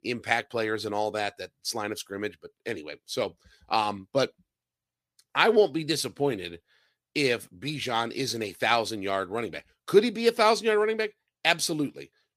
impact players and all that. That's line of scrimmage. But anyway, so um, but I won't be disappointed if Bijan isn't a thousand-yard running back. Could he be a thousand-yard running back? Absolutely